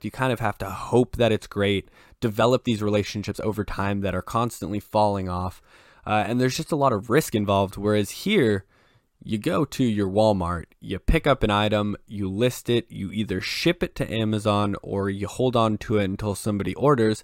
you kind of have to hope that it's great. Develop these relationships over time that are constantly falling off. Uh, and there's just a lot of risk involved. Whereas here, you go to your Walmart, you pick up an item, you list it, you either ship it to Amazon or you hold on to it until somebody orders